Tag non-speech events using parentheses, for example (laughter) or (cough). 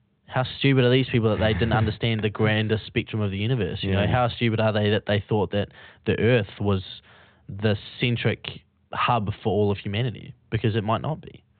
how stupid are these people that they didn't (laughs) understand the grandest spectrum of the universe you yeah, know yeah. how stupid are they that they thought that the earth was the centric hub for all of humanity because it might not be